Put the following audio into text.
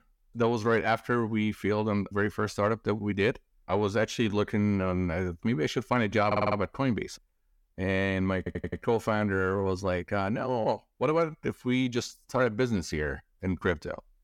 That was right after we failed on the very first startup that we did. I was actually looking on, uh, maybe I should find a job at Coinbase. And my co-founder was like, uh, no, what about if we just start a business here in crypto?